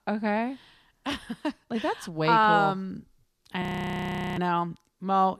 Okay. Like that's way Um, cool. I know well